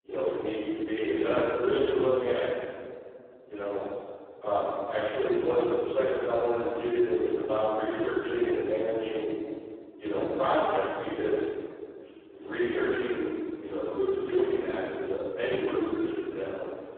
you know, it needs to be. and then i'd really look at, you know, um, actually one of the segments i wanted to do today was about researching and managing, you know, projects because researching, you know, who's doing that because uh, any roofer should know